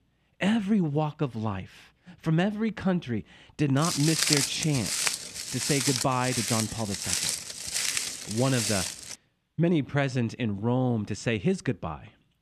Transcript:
Every walk of life, from every country, did not miss their chance to say goodbye to John Paul II. One of the many present in Rome to say his goodbye